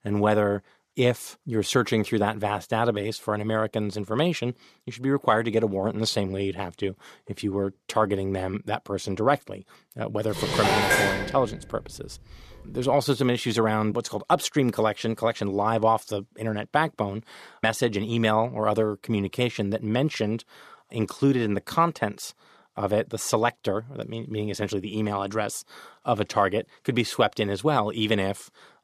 and whether, if you're searching through that vast database for an American's information, you should be required to get a warrant in the same way you'd have to if you were targeting them, that person, directly, whether for criminal or foreign intelligence purposes. There's also some issues around what's called upstream collection, collection live off the internet backbone, message and email or other communication that mentioned included in the contents. Of it, the selector or that mean, meaning essentially the email address of a target could be swept in as well, even if